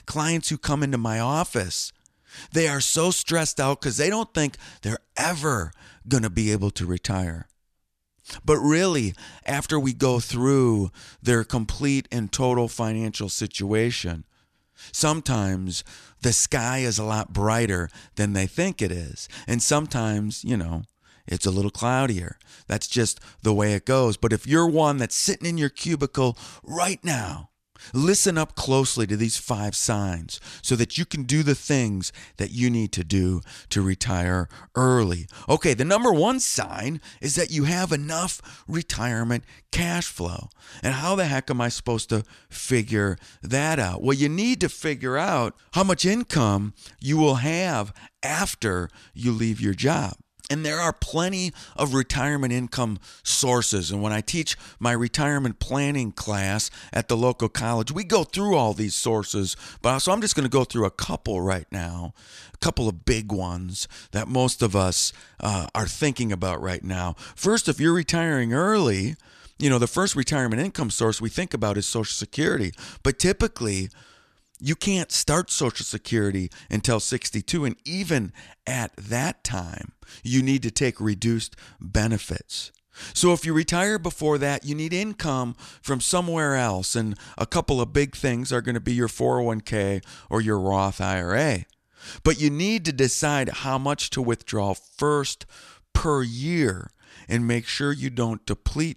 clients who come into my office, they are so stressed out because they don't think they're ever going to be able to retire. But really, after we go through their complete and total financial situation, sometimes the sky is a lot brighter than they think it is. And sometimes, you know, it's a little cloudier. That's just the way it goes. But if you're one that's sitting in your cubicle right now, Listen up closely to these five signs so that you can do the things that you need to do to retire early. Okay, the number one sign is that you have enough retirement cash flow. And how the heck am I supposed to figure that out? Well, you need to figure out how much income you will have after you leave your job and there are plenty of retirement income sources and when i teach my retirement planning class at the local college we go through all these sources but so i'm just going to go through a couple right now a couple of big ones that most of us uh, are thinking about right now first if you're retiring early you know the first retirement income source we think about is social security but typically you can't start Social Security until 62, and even at that time, you need to take reduced benefits. So, if you retire before that, you need income from somewhere else, and a couple of big things are going to be your 401k or your Roth IRA. But you need to decide how much to withdraw first per year and make sure you don't